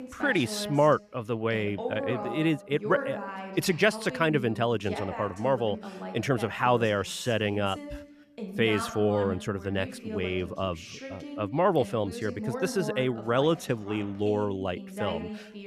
pretty smart of the way uh, it, it is. It, re- it suggests a kind of intelligence on the part of Marvel in terms of how they are setting up phase four and sort of the next wave of, uh, of Marvel films here, because this is a relatively lore light film.